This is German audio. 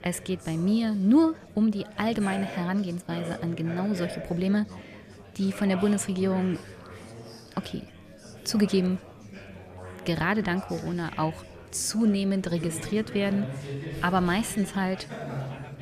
Es geht bei mir nur um die allgemeine Herangehensweise an genau solche Probleme, die von der Bundesregierung, okay, zugegeben, gerade dank Corona auch zunehmend registriert werden, aber meistens halt